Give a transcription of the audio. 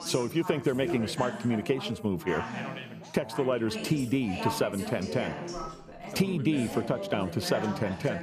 So, if you think they're making a smart communications move here, text the letters TD to 71010. TD for touchdown to